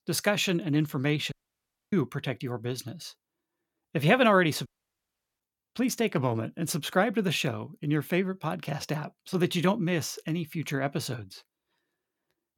discussion, and information you protect your business. If you haven't already subscribed, please take a moment and subscribe to the show in your favorite podcast app so that you don't miss any future episodes.